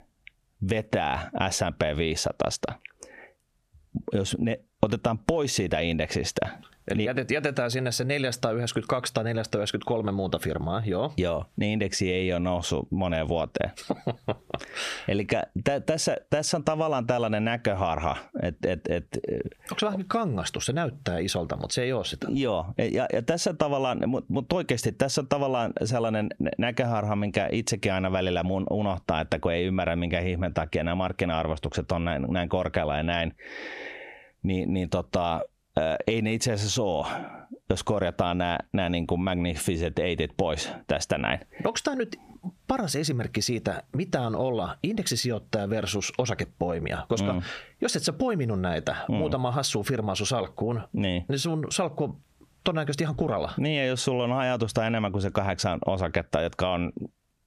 vetää S&P 500. Jos ne otetaan pois siitä indeksistä. Eli niin, jätetään sinne se 492 tai 493 muuta firmaa, joo. Joo, indeksi ei ole noussut moneen vuoteen. Eli t- tässä, tässä on tavallaan tällainen näköharha. Onko se vähän o- kangastus, se näyttää isolta, mutta se ei ole sitä. Joo, mutta mut oikeasti tässä on tavallaan sellainen näköharha, minkä itsekin aina välillä mun unohtaa, että kun ei ymmärrä, minkä ihme takia nämä markkina-arvostukset on näin, näin korkealla ja näin niin, niin tota, ei ne itse asiassa ole, jos korjataan nämä, nämä niin eightit pois tästä näin. Onko tämä nyt paras esimerkki siitä, mitä on olla indeksisijoittaja versus osakepoimija, koska mm. jos et saa poiminut näitä mm. muutama hassu firmaa sun salkkuun, niin. niin sun salkku on todennäköisesti ihan kuralla. Niin ja jos sulla on ajatusta enemmän kuin se kahdeksan osaketta, jotka on